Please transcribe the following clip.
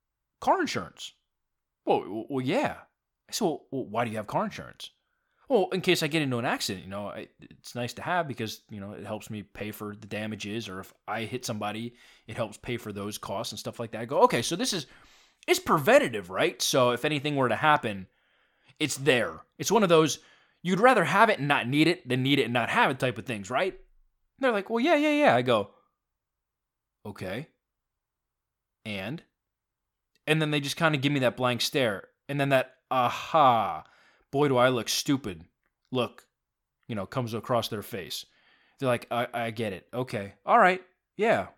car insurance? Well, well, yeah. I so, said, well, why do you have car insurance? Well, in case I get into an accident, you know, I, it's nice to have because, you know, it helps me pay for the damages or if I hit somebody, it helps pay for those costs and stuff like that. I go, okay, so this is, it's preventative, right? So if anything were to happen, it's there. It's one of those, you'd rather have it and not need it than need it and not have it type of things, right? And they're like, well, yeah, yeah, yeah. I go, okay. And, and then they just kind of give me that blank stare and then that, aha boy do i look stupid look you know comes across their face they're like i i get it okay all right yeah